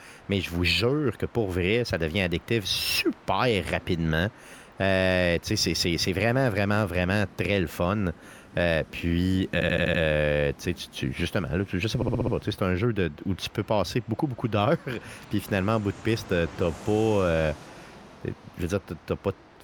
mais je vous jure que pour vrai, ça devient addictif super rapidement. Euh, c'est, c'est, c'est vraiment, vraiment, vraiment très le fun. Euh, puis, euh, tu, tu, justement, là, tu, je sais pas, c'est un jeu de, où tu peux passer beaucoup, beaucoup d'heures, puis finalement, en bout de piste, tu pas. Euh, je veux dire, tu n'as pas.